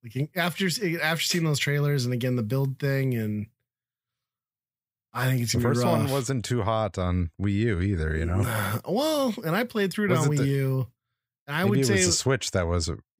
like after after seeing those trailers and again the build thing, and I think it's the first be one wasn't too hot on Wii U either. You know, nah. well, and I played through it Was on it Wii the- U. I Maybe would say it was a switch that was